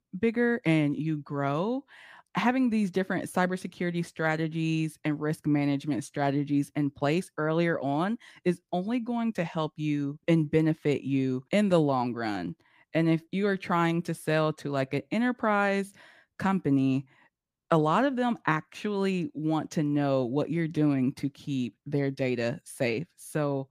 bigger and you grow, having these different cybersecurity strategies and risk management strategies in place earlier on is only going to help you and benefit you in the long run. And if you are trying to sell to like an enterprise company, a lot of them actually want to know what you're doing to keep their data safe. So,